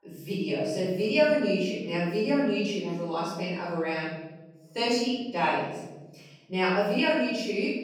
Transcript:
video. So video on YouTube now, video on YouTube has a lifespan of around. Thirty days. Now, a video on YouTube,